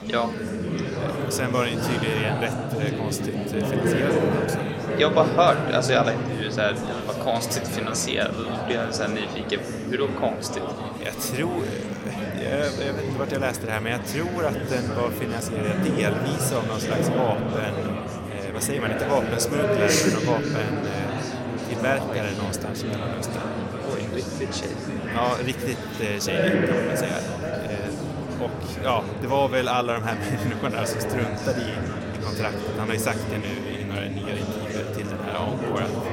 Ja. Eh, och sen var det ju tydligen rätt eh, konstigt eh, finansierad den här också. Jag har bara hört, alltså i alla intervjuer att den var konstigt finansierad och då blir jag ni nyfiken, hur då konstigt? Jag tror, jag vet inte vart jag läste det här, men jag tror att den var finansierad delvis av någon slags vapen, eh, vad säger man, inte vapensmugglare, men någon vapentillverkare eh, oh, ja. någonstans i Mellanöstern. Oj, riktigt shady. Ja, riktigt eh, shady kan man väl säga. Eh, och ja, det var väl alla de här människorna som struntade i, i kontraktet. Han har ju sagt det nu i några nya intervjuer till den här Encore att